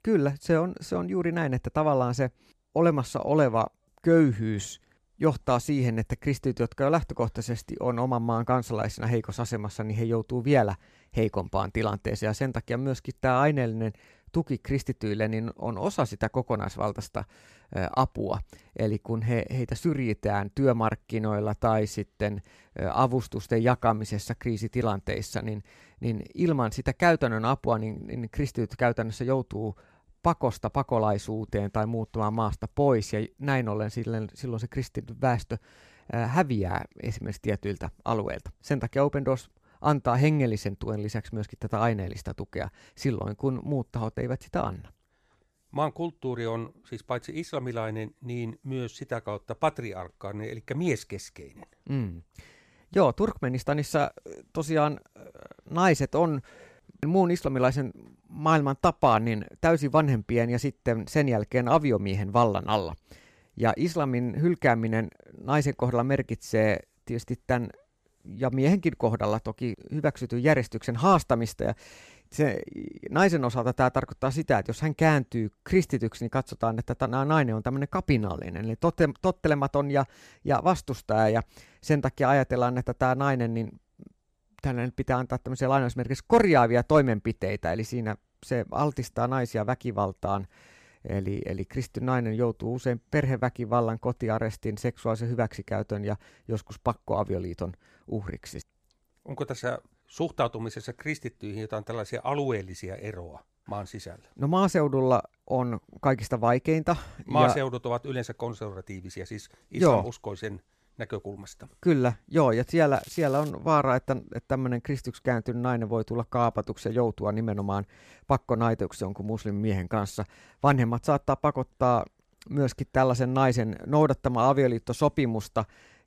Kyllä, se on, se on juuri näin, että tavallaan se olemassa oleva köyhyys johtaa siihen, että kristityt, jotka jo lähtökohtaisesti on oman maan kansalaisena heikossa asemassa, niin he joutuu vielä heikompaan tilanteeseen. Ja sen takia myöskin tämä aineellinen tuki kristityille niin on osa sitä kokonaisvaltaista apua. Eli kun he, heitä syrjitään työmarkkinoilla tai sitten avustusten jakamisessa kriisitilanteissa, niin, niin ilman sitä käytännön apua niin, niin kristityt käytännössä joutuu pakosta pakolaisuuteen tai muuttamaan maasta pois, ja näin ollen silloin, silloin se kristitty väestö ää, häviää esimerkiksi tietyiltä alueilta. Sen takia Open Doors antaa hengellisen tuen lisäksi myös tätä aineellista tukea silloin, kun muut tahot eivät sitä anna. Maan kulttuuri on siis paitsi islamilainen, niin myös sitä kautta patriarkkaan, eli mieskeskeinen. Mm. Joo, Turkmenistanissa tosiaan naiset on... Muun islamilaisen maailman tapaan, niin täysin vanhempien ja sitten sen jälkeen aviomiehen vallan alla. Ja islamin hylkääminen naisen kohdalla merkitsee tietysti tämän, ja miehenkin kohdalla toki hyväksytyn järjestyksen haastamista. Ja se, naisen osalta tämä tarkoittaa sitä, että jos hän kääntyy kristityksi, niin katsotaan, että tämä nainen on tämmöinen kapinallinen, eli totte, tottelematon ja, ja vastustaja. Ja sen takia ajatellaan, että tämä nainen, niin Tänne pitää antaa tämmöisiä korjaavia toimenpiteitä, eli siinä se altistaa naisia väkivaltaan. Eli, eli kristin nainen joutuu usein perheväkivallan, kotiarestin, seksuaalisen hyväksikäytön ja joskus pakkoavioliiton uhriksi. Onko tässä suhtautumisessa kristittyihin jotain tällaisia alueellisia eroa maan sisällä? No maaseudulla on kaikista vaikeinta. Maaseudut ja... ovat yleensä konservatiivisia, siis islamuskoisen... Joo näkökulmasta. Kyllä, joo, ja siellä, siellä, on vaara, että, että tämmöinen kristyksi kääntynyt nainen voi tulla kaapatuksi ja joutua nimenomaan pakkonaitoksi jonkun muslimmiehen kanssa. Vanhemmat saattaa pakottaa myöskin tällaisen naisen noudattama avioliittosopimusta,